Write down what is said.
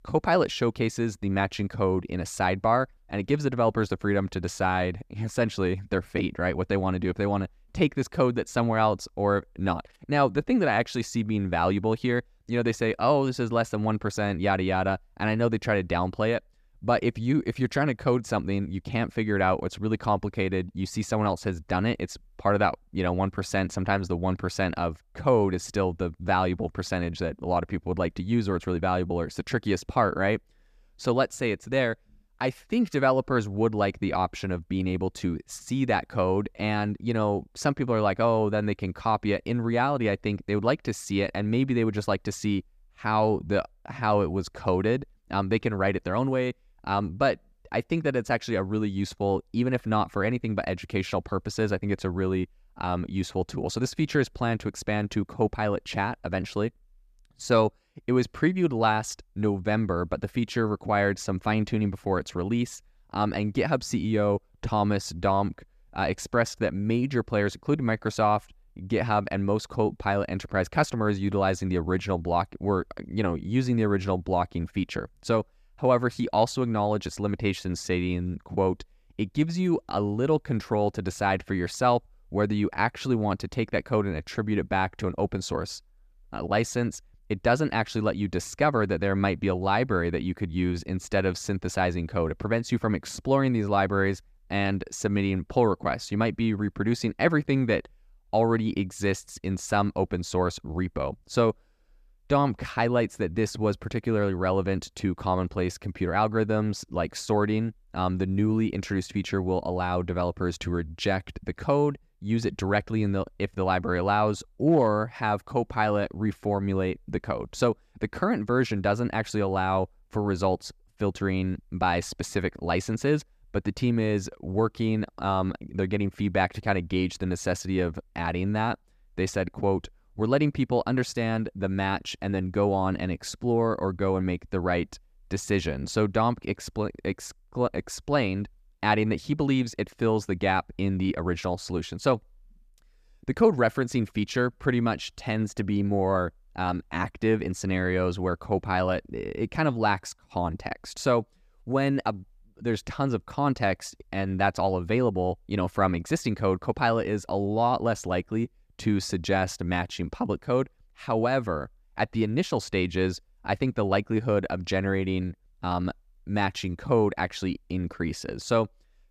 Copilot showcases the matching code in a sidebar and it gives the developers the freedom to decide essentially their fate, right? What they want to do if they want to take this code that's somewhere else or not now the thing that i actually see being valuable here you know they say oh this is less than 1% yada yada and i know they try to downplay it but if you if you're trying to code something you can't figure it out it's really complicated you see someone else has done it it's part of that you know 1% sometimes the 1% of code is still the valuable percentage that a lot of people would like to use or it's really valuable or it's the trickiest part right so let's say it's there I think developers would like the option of being able to see that code, and you know, some people are like, "Oh, then they can copy it." In reality, I think they would like to see it, and maybe they would just like to see how the how it was coded. Um, they can write it their own way, um, but I think that it's actually a really useful, even if not for anything but educational purposes. I think it's a really um, useful tool. So this feature is planned to expand to Copilot Chat eventually. So. It was previewed last November, but the feature required some fine-tuning before its release, um, and GitHub CEO Thomas Domk uh, expressed that major players, including Microsoft, GitHub, and most, quote, pilot enterprise customers, utilizing the original block, were, you know, using the original blocking feature. So, however, he also acknowledged its limitations, stating, quote, "'It gives you a little control to decide for yourself "'whether you actually want to take that code "'and attribute it back to an open-source uh, license. It doesn't actually let you discover that there might be a library that you could use instead of synthesizing code. It prevents you from exploring these libraries and submitting pull requests. You might be reproducing everything that already exists in some open source repo. So, DOM highlights that this was particularly relevant to commonplace computer algorithms like sorting. Um, the newly introduced feature will allow developers to reject the code. Use it directly in the if the library allows, or have Copilot reformulate the code. So the current version doesn't actually allow for results filtering by specific licenses, but the team is working. Um, they're getting feedback to kind of gauge the necessity of adding that. They said, "quote We're letting people understand the match and then go on and explore or go and make the right decision." So Dom expl- ex- cl- explained adding that he believes it fills the gap in the original solution so the code referencing feature pretty much tends to be more um, active in scenarios where copilot it kind of lacks context so when a, there's tons of context and that's all available you know from existing code copilot is a lot less likely to suggest matching public code however at the initial stages i think the likelihood of generating um, matching code actually increases so